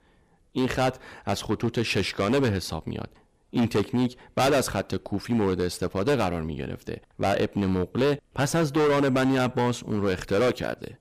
این خط از خطوط ششگانه به حساب میاد. این تکنیک بعد از خط کوفی مورد استفاده قرار می گرفته و ابن مقله پس از دوران بنی عباس اون رو اختراع کرده.